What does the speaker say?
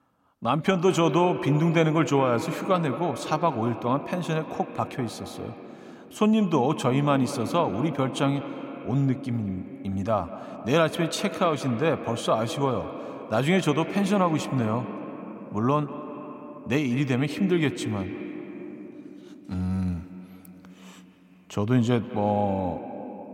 남편도 저도 빈둥대는 걸 좋아해서 휴가 내고 4박 5일 동안 펜션에 콕 박혀 있었어요. 손님도 저희만 있어서 우리 별장에 온 느낌입니다. 내일 아침에 체크아웃인데 벌써 아쉬워요. 나중에 저도 펜션하고 싶네요. 물론 내 일이 되면 힘들겠지만. 음. 저도 이제 뭐